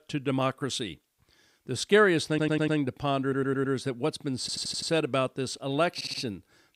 to democracy. The scariest thing to ponder is that what's been said about this election,